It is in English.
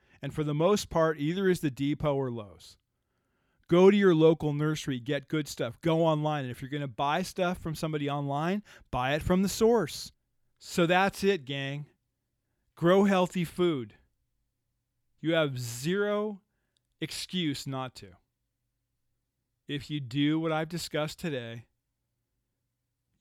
And for the most part, either is the depot or Lowe's. Go to your local nursery, get good stuff, go online. And if you're going to buy stuff from somebody online, buy it from the source. So that's it, gang. Grow healthy food. You have zero excuse not to. If you do what I've discussed today,